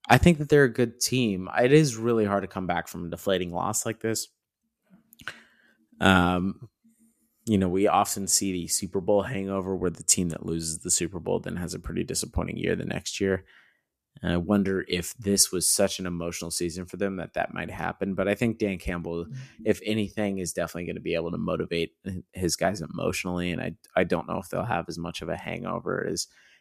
i think that they're a good team it is really hard to come back from a deflating loss like this um, you know we often see the super bowl hangover where the team that loses the super bowl then has a pretty disappointing year the next year and i wonder if this was such an emotional season for them that that might happen but i think dan campbell if anything is definitely going to be able to motivate his guys emotionally and i i don't know if they'll have as much of a hangover as